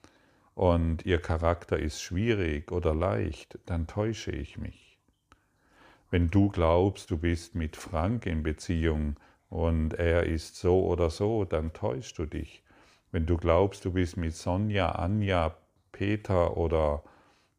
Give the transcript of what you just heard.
und ihr Charakter ist schwierig oder leicht, dann täusche ich mich. Wenn du glaubst, du bist mit Frank in Beziehung und er ist so oder so, dann täuschst du dich. Wenn du glaubst, du bist mit Sonja, Anja, Peter oder